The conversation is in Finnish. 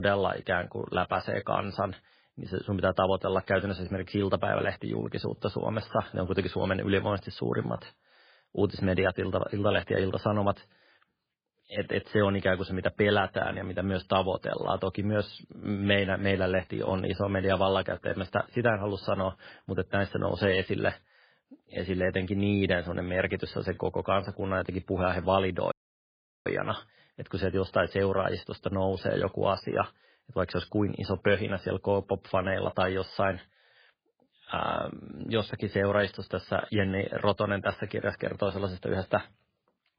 ikään kuin läpäisee kansan, niin se, sun pitää tavoitella käytännössä esimerkiksi julkisuutta Suomessa. Ne on kuitenkin Suomen ylivoimaisesti suurimmat uutismediat, ilta, iltalehti ja ilta sanomat, että et se on ikään kuin se, mitä pelätään ja mitä myös tavoitellaan. Toki myös meidän, meillä lehti on iso media vallankäyttö, sitä, sitä, en halua sanoa, mutta näissä nousee esille, esille etenkin niiden sellainen merkitys, se koko kansakunnan jotenkin puheenjohtajan validoijana, että kun sieltä jostain seuraajistosta nousee joku asia, että vaikka se olisi kuin iso pöhinä siellä k pop tai jossain – Jossakin seuraistus tässä, Jenni Rotonen tässä kirjassa kertoo sellaisesta yhdestä